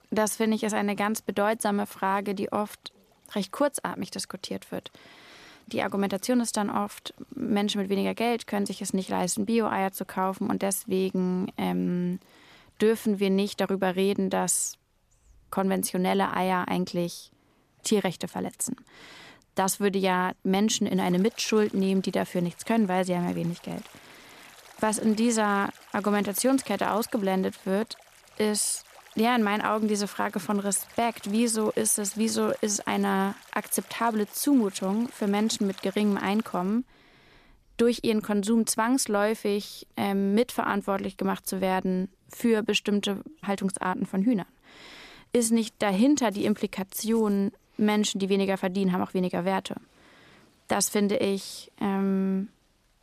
das, finde ich, ist eine ganz bedeutsame Frage, die oft recht kurzatmig diskutiert wird. Die Argumentation ist dann oft: Menschen mit weniger Geld können sich es nicht leisten, Bio-Eier zu kaufen und deswegen. Ähm, Dürfen wir nicht darüber reden, dass konventionelle Eier eigentlich Tierrechte verletzen? Das würde ja Menschen in eine Mitschuld nehmen, die dafür nichts können, weil sie haben ja wenig Geld. Was in dieser Argumentationskette ausgeblendet wird, ist ja, in meinen Augen diese Frage von Respekt. Wieso ist es, wieso ist eine akzeptable Zumutung für Menschen mit geringem Einkommen? durch ihren Konsum zwangsläufig äh, mitverantwortlich gemacht zu werden für bestimmte Haltungsarten von Hühnern. Ist nicht dahinter die Implikation, Menschen, die weniger verdienen, haben auch weniger Werte? Das finde ich ähm,